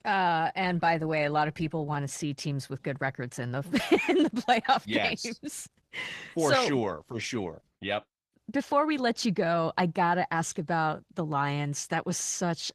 Uh, and by the way, a lot of people want to see teams with good records in the in the playoff yes. games. For so, sure, for sure. Yep. Before we let you go, I got to ask about the Lions. That was such